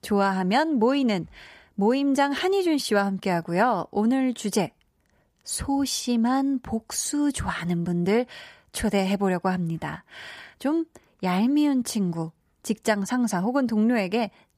좋아하면 모이는 모임장 한희준 씨와 함께 하고요. 오늘 주제, 소심한 복수 좋아하는 분들 초대해 보려고 합니다. 좀 얄미운 친구, 직장 상사 혹은 동료에게